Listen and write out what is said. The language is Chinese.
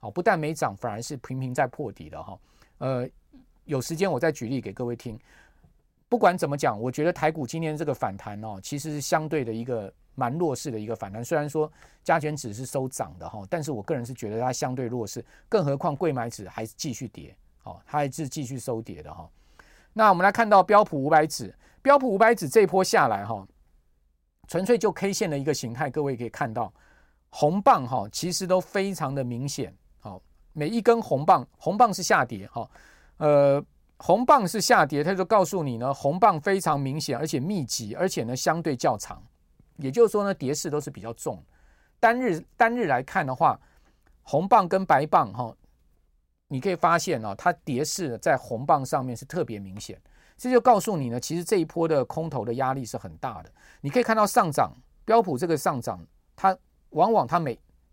啊，不但没涨，反而是频频在破底的哈。呃，有时间我再举例给各位听。不管怎么讲，我觉得台股今天这个反弹哦，其实是相对的一个蛮弱势的一个反弹。虽然说加权指是收涨的哈、哦，但是我个人是觉得它相对弱势。更何况贵买指还是继续跌哦，它还是继续收跌的哈、哦。那我们来看到标普五百指，标普五百指这一波下来哈、哦，纯粹就 K 线的一个形态，各位可以看到红棒哈、哦，其实都非常的明显哦。每一根红棒，红棒是下跌哈、哦，呃。红棒是下跌，它就告诉你呢，红棒非常明显，而且密集，而且呢相对较长，也就是说呢，跌势都是比较重。单日单日来看的话，红棒跟白棒哈、哦，你可以发现哦，它跌势在红棒上面是特别明显，这就告诉你呢，其实这一波的空投的压力是很大的。你可以看到上涨标普这个上涨，它往往它每